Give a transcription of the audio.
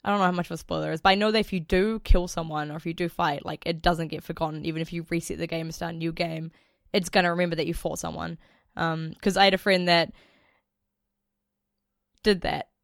I don't know how much of a spoiler is, but I know that if you do kill someone or if you do fight, like, it doesn't get forgotten. Even if you reset the game and start a new game, it's going to remember that you fought someone. Because um, I had a friend that did that